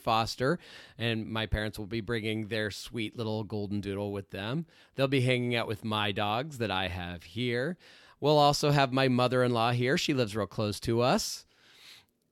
foster. And my parents will be bringing their sweet little golden doodle with them. They'll be hanging out with my dogs that I have here. We'll also have my mother in law here. She lives real close to us,